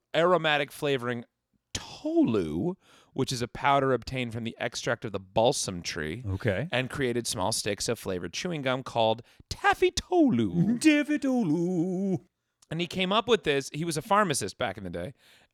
aromatic flavoring tolu, which is a powder obtained from the extract of the balsam tree, okay, and created small sticks of flavored chewing gum called taffy tolu. Taffy tolu. And he came up with this. He was a pharmacist back in the day.